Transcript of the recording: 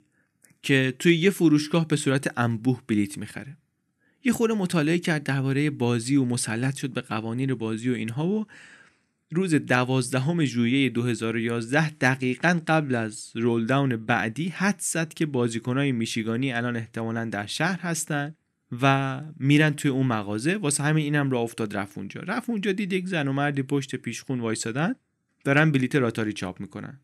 که توی یه فروشگاه به صورت انبوه بلیت میخره یه خوره مطالعه کرد درباره بازی و مسلط شد به قوانین بازی و اینها و روز دوازدهم ژوئیه 2011 دقیقا قبل از رول داون بعدی حد زد که های میشیگانی الان احتمالا در شهر هستن و میرن توی اون مغازه واسه همین اینم را افتاد رفت اونجا رفت اونجا دید یک زن و مردی پشت پیشخون وایسادن دارن بلیت راتاری چاپ میکنن